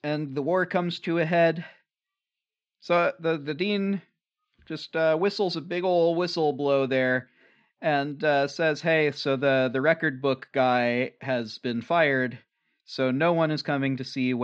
and the war comes to a head so the, the dean just uh, whistles a big old whistle blow there and uh, says hey so the, the record book guy has been fired so no one is coming to see